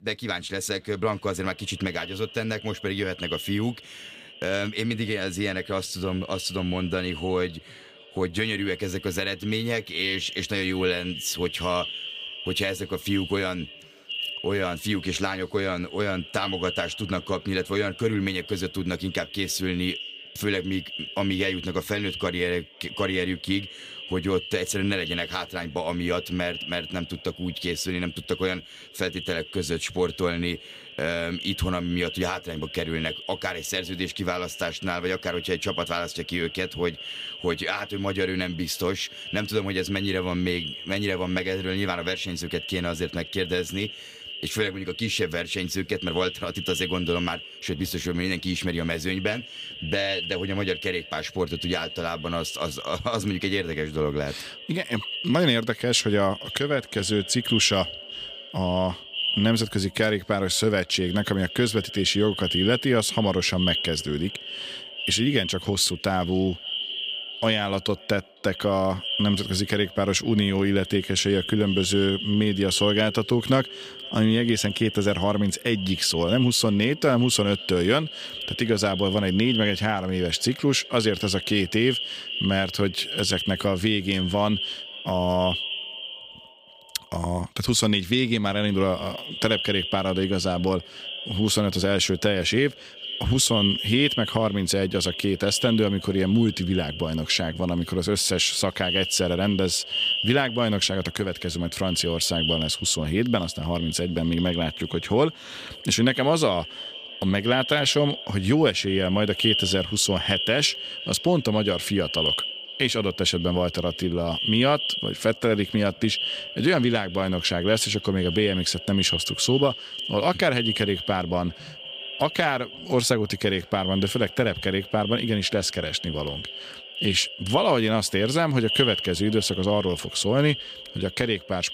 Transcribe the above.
de, kíváncsi leszek, Blanka azért már kicsit megágyazott ennek, most pedig jöhetnek a fiúk. Én mindig az ilyenekre azt tudom, azt tudom mondani, hogy, hogy gyönyörűek ezek az eredmények, és, és nagyon jó lesz, hogyha, hogyha ezek a fiúk olyan olyan fiúk és lányok olyan, olyan támogatást tudnak kapni, illetve olyan körülmények között tudnak inkább készülni, főleg még, amíg eljutnak a felnőtt karrier, karrierjükig, hogy ott egyszerűen ne legyenek hátrányba amiatt, mert, mert nem tudtak úgy készülni, nem tudtak olyan feltételek között sportolni e, itthon, ami miatt hogy hátrányba kerülnek, akár egy szerződés kiválasztásnál, vagy akár hogyha egy csapat választja ki őket, hogy, hogy hát, ő magyar ő nem biztos. Nem tudom, hogy ez mennyire van, még, mennyire van meg erről. nyilván a versenyzőket kéne azért megkérdezni, és főleg mondjuk a kisebb versenyzőket, mert volt, hát itt azért gondolom már, sőt biztos, hogy mindenki ismeri a mezőnyben, de de hogy a magyar kerékpársportot sportot, úgy általában az, az, az mondjuk egy érdekes dolog lehet. Igen, nagyon érdekes, hogy a, a következő ciklusa a Nemzetközi Kerékpáros Szövetségnek, ami a közvetítési jogokat illeti, az hamarosan megkezdődik, és egy csak hosszú távú ajánlatot tettek a Nemzetközi Kerékpáros Unió illetékesei a különböző médiaszolgáltatóknak. szolgáltatóknak, ami egészen 2031-ig szól. Nem 24 hanem 25-től jön. Tehát igazából van egy négy, meg egy három éves ciklus. Azért ez a két év, mert hogy ezeknek a végén van a a, tehát 24 végén már elindul a, a telepkerékpára, de igazából 25 az első teljes év, a 27, meg 31 az a két esztendő, amikor ilyen multivilágbajnokság van, amikor az összes szakág egyszerre rendez világbajnokságot, a következő majd Franciaországban lesz 27-ben, aztán 31-ben még meglátjuk, hogy hol. És hogy nekem az a, a meglátásom, hogy jó eséllyel majd a 2027-es, az pont a magyar fiatalok, és adott esetben Vajtar miatt, vagy Fetteredik miatt is, egy olyan világbajnokság lesz, és akkor még a BMX-et nem is hoztuk szóba, ahol akár hegyi kerékpárban, akár országúti kerékpárban, de főleg terepkerékpárban igenis lesz keresni valónk. És valahogy én azt érzem, hogy a következő időszak az arról fog szólni, hogy a kerékpár